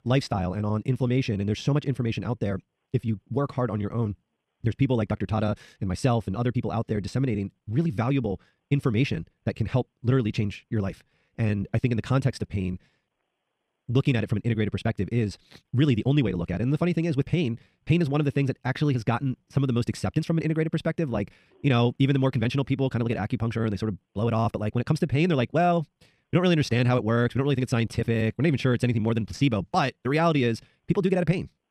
lifestyle and on inflammation. And there's so much information out there. If you work hard on your own, there's people like Dr. Tata and myself and other people out there disseminating really valuable information that can help literally change your life. And I think in the context of pain, looking at it from an integrated perspective is really the only way to look at it. And the funny thing is, with pain, pain is one of the things that actually has gotten some of the most acceptance from an integrated perspective, like. You know, even the more conventional people kind of look at acupuncture and they sort of blow it off. But like when it comes to pain, they're like, well, we don't really understand how it works. We don't really think it's scientific. We're not even sure it's anything more than placebo. But the reality is, people do get out of pain,